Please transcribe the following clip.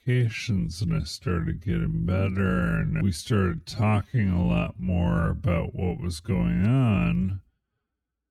and I started getting better. And we started talking a lot more about what was going on.